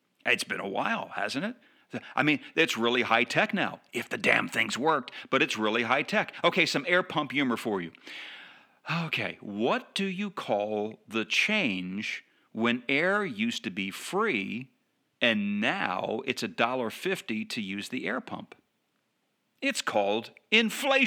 It's been a while, hasn't it? I mean, it's really high tech now, if the damn things worked, but it's really high tech. Okay, some air pump humor for you. Okay, what do you call the change when air used to be free and now it's $1.50 to use the air pump? It's called